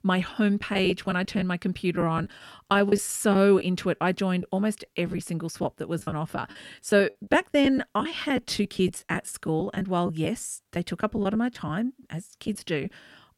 my homepage when i turned my computer on i was so into it i joined almost every single swap that was on offer so back then i had two kids at school and while yes they took up a lot of my time as kids do